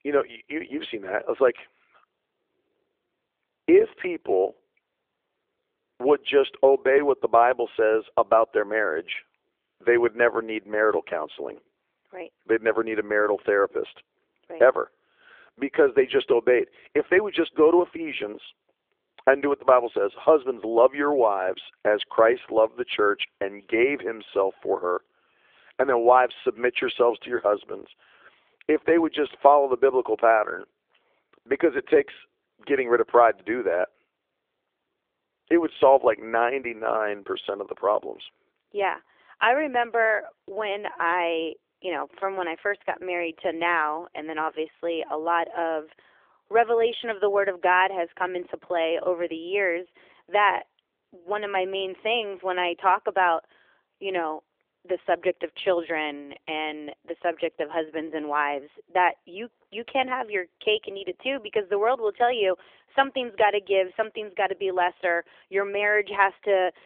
you know you you've seen that it's like if people would just obey what the bible says about their marriage they would never need marital counseling right they'd never need a marital therapist right. ever because they just obeyed if they would just go to ephesians and do what the bible says husbands love your wives as christ loved the church and gave himself for her and then wives submit yourselves to your husbands if they would just follow the biblical pattern because it takes getting rid of pride to do that it would solve like 99% of the problems. Yeah. I remember when I, you know, from when I first got married to now, and then obviously a lot of revelation of the Word of God has come into play over the years. That one of my main things when I talk about, you know, the subject of children and the subject of husbands and wives that you you can't have your cake and eat it too because the world will tell you something's got to give something's got to be lesser your marriage has to